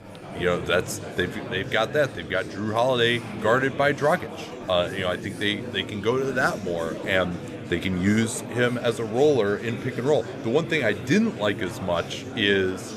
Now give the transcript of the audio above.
you know that's they've they've got that they've got Drew Holiday guarded by Dragic uh you know i think they they can go to that more and they can use him as a roller in pick and roll the one thing i didn't like as much is